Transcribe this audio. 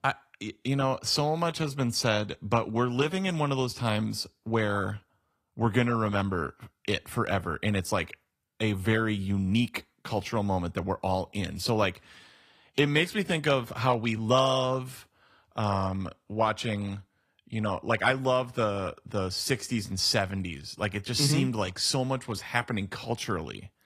I you know, so much has been said, but we're living in one of those times where we're gonna remember it forever, and it's like a very unique cultural moment that we're all in. So, like, it makes me think of how we love um, watching, you know, like I love the the '60s and '70s. Like, it just mm-hmm. seemed like so much was happening culturally.